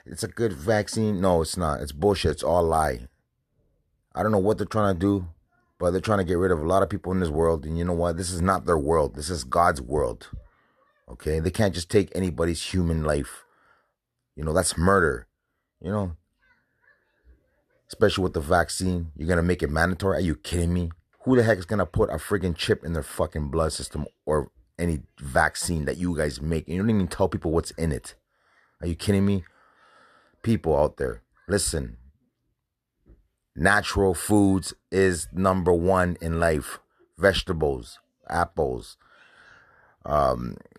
it's a good vaccine no it's not it's bullshit it's all lie i don't know what they're trying to do but they're trying to get rid of a lot of people in this world. And you know what? This is not their world. This is God's world. Okay? They can't just take anybody's human life. You know, that's murder. You know? Especially with the vaccine. You're going to make it mandatory? Are you kidding me? Who the heck is going to put a freaking chip in their fucking blood system? Or any vaccine that you guys make? And you don't even tell people what's in it. Are you kidding me? People out there. Listen. Natural foods is number one in life. Vegetables, apples, um,